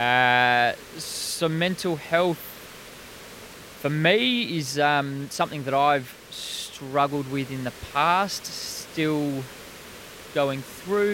so mental health for me is um, something that I've struggled with in the past. Still going